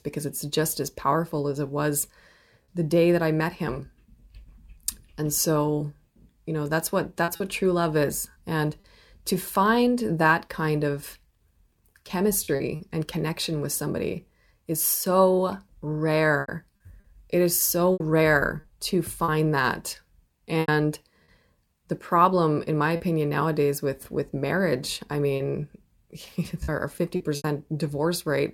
because it's just as powerful as it was the day that i met him and so you know that's what that's what true love is and to find that kind of chemistry and connection with somebody is so rare it is so rare to find that and the problem in my opinion nowadays with with marriage i mean our fifty percent divorce rate